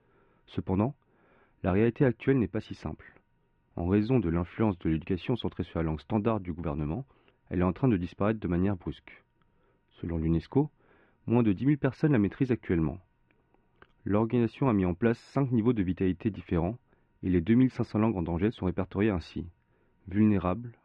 Cependant, la réalité actuelle n'est pas si simple. En raison de l'influence de l'éducation centrée sur la langue standard du gouvernement, elle est en train de disparaître de manière brusque. Selon l'UNESCO, moins de 10 000 personnes la maîtrisent actuellement. L'organisation a mis en place cinq niveaux de vitalité différents et les 2500 langues en danger sont répertoriées ainsi vulnérables,